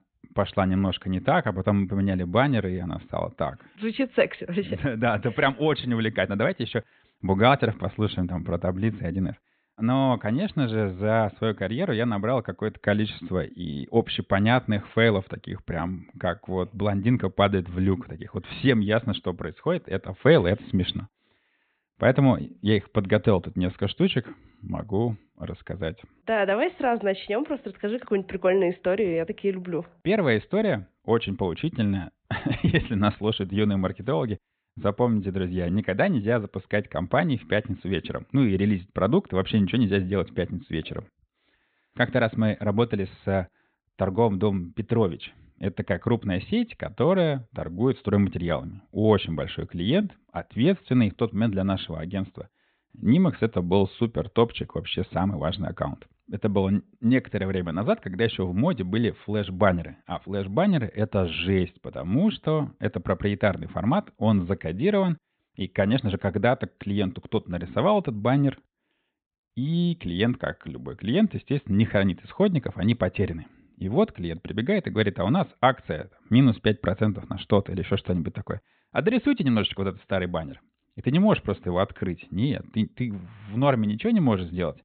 пошла немножко не так, а потом мы поменяли баннеры, и она стала так. Звучит секси вообще. да, это прям очень увлекательно. Давайте еще бухгалтеров послушаем там про таблицы 1С. Но, конечно же, за свою карьеру я набрал какое-то количество и общепонятных фейлов таких прям, как вот блондинка падает в люк таких. Вот всем ясно, что происходит. Это фейл, и это смешно. Поэтому я их подготовил тут несколько штучек, могу рассказать. Да, давай сразу начнем, просто расскажи какую-нибудь прикольную историю, я такие люблю. Первая история очень поучительная, если нас слушают юные маркетологи. Запомните, друзья, никогда нельзя запускать компании в пятницу вечером. Ну и релизить продукт, вообще ничего нельзя сделать в пятницу вечером. Как-то раз мы работали с торговым домом «Петрович», это как крупная сеть, которая торгует стройматериалами. Очень большой клиент, ответственный в тот момент для нашего агентства. Nimax это был супер топчик вообще самый важный аккаунт. Это было некоторое время назад, когда еще в моде были флеш-баннеры. А флеш-баннеры это жесть, потому что это проприетарный формат, он закодирован. И, конечно же, когда-то клиенту кто-то нарисовал этот баннер, и клиент, как любой клиент, естественно, не хранит исходников, они потеряны. И вот клиент прибегает и говорит, а у нас акция минус 5% на что-то или еще что-нибудь такое. А дорисуйте немножечко вот этот старый баннер. И ты не можешь просто его открыть. Нет, ты, ты в норме ничего не можешь